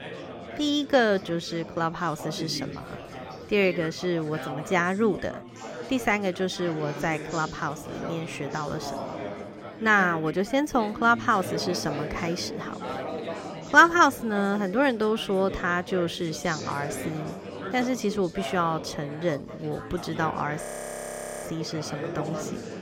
。第一个就是 Clubhouse 是什么，第二个是我怎么加入的，第三个就是我在 Clubhouse 里面学到了什么。那我就先从 Clubhouse 是什么开始好了。Clubhouse 呢，很多人都说它就是像 RC，但是其实我必须要承认，我不知道 RC 是什么东西